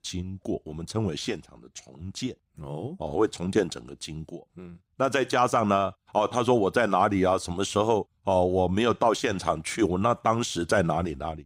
经过，我们称为现场的重建哦哦，会重建整个经过、哦、嗯。那再加上呢？哦，他说我在哪里啊？什么时候？哦，我没有到现场去，我那当时在哪里？哪里？